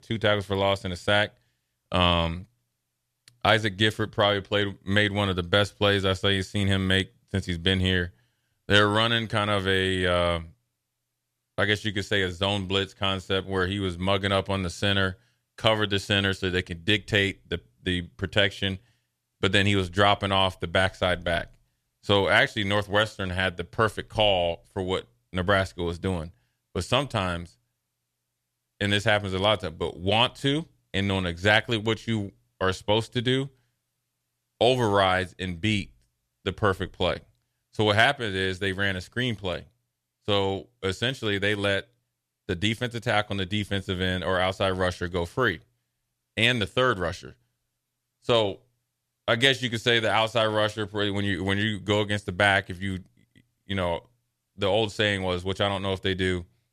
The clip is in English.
two tackles for loss and a sack um Isaac Gifford probably played made one of the best plays I say you've seen him make since he's been here they're running kind of a uh I guess you could say a zone blitz concept where he was mugging up on the center covered the center so they could dictate the the protection but then he was dropping off the backside back so, actually, Northwestern had the perfect call for what Nebraska was doing. But sometimes, and this happens a lot of times, but want to and knowing exactly what you are supposed to do overrides and beat the perfect play. So, what happened is they ran a screen play. So, essentially, they let the defense attack on the defensive end or outside rusher go free and the third rusher. So, I guess you could say the outside rusher when you when you go against the back. If you, you know, the old saying was, which I don't know if they do,